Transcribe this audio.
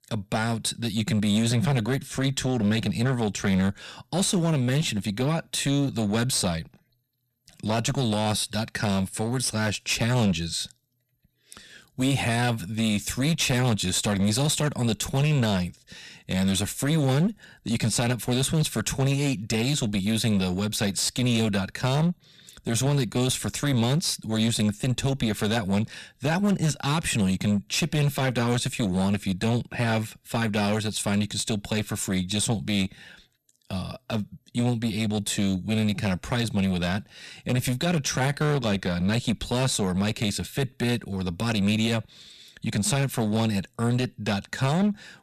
about that you can be using find a great free tool to make an interval trainer also want to mention if you go out to the website logicalloss.com forward slash challenges we have the three challenges starting. These all start on the 29th, and there's a free one that you can sign up for. This one's for 28 days. We'll be using the website skinnyo.com. There's one that goes for three months. We're using ThinTopia for that one. That one is optional. You can chip in $5 if you want. If you don't have $5, that's fine. You can still play for free. It just won't be. Uh, you won't be able to win any kind of prize money with that. And if you've got a tracker like a Nike Plus, or in my case, a Fitbit or the Body Media, you can sign up for one at earnedit.com.